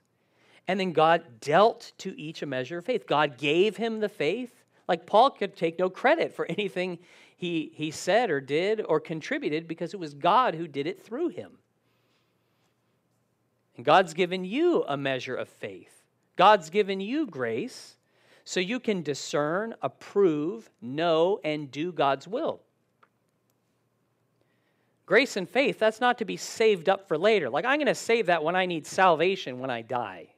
And then God dealt to each a measure of faith. God gave him the faith. Like Paul could take no credit for anything he, he said or did or contributed because it was God who did it through him. And God's given you a measure of faith. God's given you grace so you can discern, approve, know, and do God's will. Grace and faith, that's not to be saved up for later. Like, I'm going to save that when I need salvation when I die.